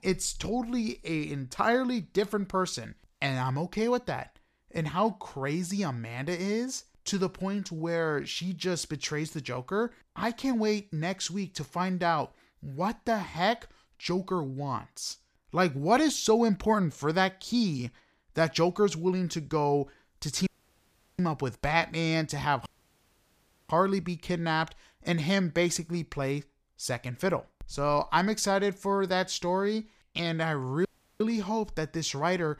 It's totally a entirely different person. And I'm okay with that. And how crazy Amanda is to the point where she just betrays the Joker. I can't wait next week to find out what the heck. Joker wants. Like, what is so important for that key that Joker's willing to go to team up with Batman, to have Harley be kidnapped, and him basically play second fiddle? So, I'm excited for that story, and I really hope that this writer